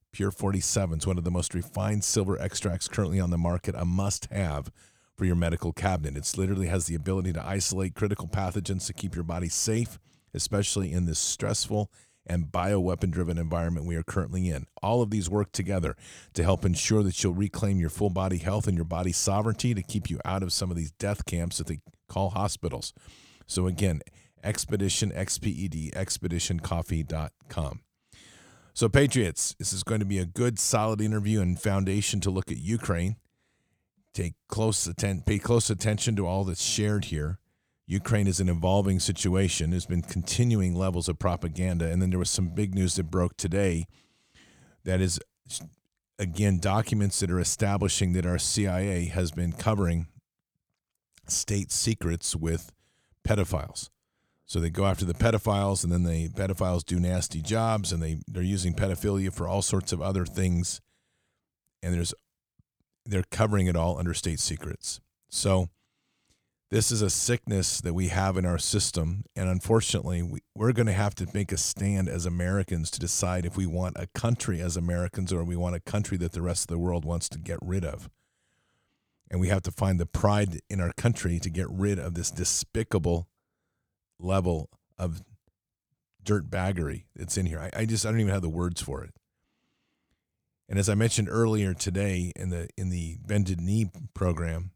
pure 47 is one of the most refined silver extracts currently on the market a must have for your medical cabinet it literally has the ability to isolate critical pathogens to keep your body safe especially in this stressful and bioweapon driven environment we are currently in. All of these work together to help ensure that you'll reclaim your full body health and your body sovereignty to keep you out of some of these death camps that they call hospitals. So again, Expedition X P E D, expeditioncoffee.com. So Patriots, this is going to be a good solid interview and foundation to look at Ukraine. Take close atten- pay close attention to all that's shared here. Ukraine is an evolving situation. There's been continuing levels of propaganda. And then there was some big news that broke today that is again documents that are establishing that our CIA has been covering state secrets with pedophiles. So they go after the pedophiles and then the pedophiles do nasty jobs and they, they're using pedophilia for all sorts of other things. And there's they're covering it all under state secrets. So this is a sickness that we have in our system. And unfortunately, we, we're gonna to have to make a stand as Americans to decide if we want a country as Americans or we want a country that the rest of the world wants to get rid of. And we have to find the pride in our country to get rid of this despicable level of dirtbaggery that's in here. I, I just I don't even have the words for it. And as I mentioned earlier today in the in the bended knee program,